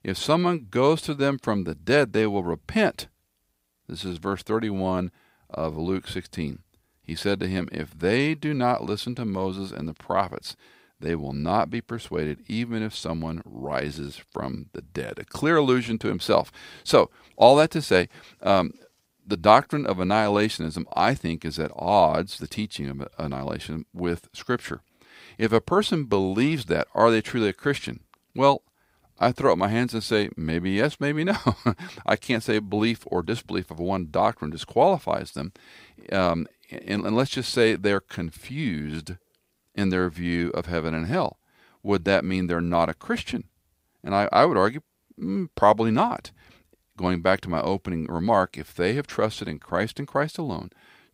if someone goes to them from the dead, they will repent. This is verse 31 of Luke 16. He said to him, If they do not listen to Moses and the prophets, they will not be persuaded, even if someone rises from the dead. A clear allusion to himself. So, all that to say, um, the doctrine of annihilationism, I think, is at odds, the teaching of annihilation, with scripture. If a person believes that, are they truly a Christian? Well, I throw up my hands and say, maybe yes, maybe no. I can't say belief or disbelief of one doctrine disqualifies them. Um, and, and let's just say they're confused in their view of heaven and hell. Would that mean they're not a Christian? And I, I would argue, mm, probably not. Going back to my opening remark, if they have trusted in Christ and Christ alone